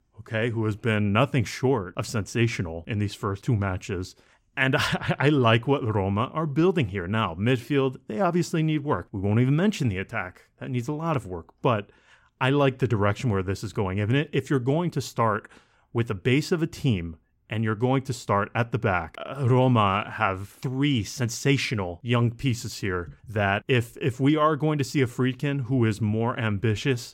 okay who has been nothing short of sensational in these first two matches and I, I like what roma are building here now midfield they obviously need work we won't even mention the attack that needs a lot of work but i like the direction where this is going and if you're going to start with the base of a team and you're going to start at the back. Roma have three sensational young pieces here that if if we are going to see a Friedkin who is more ambitious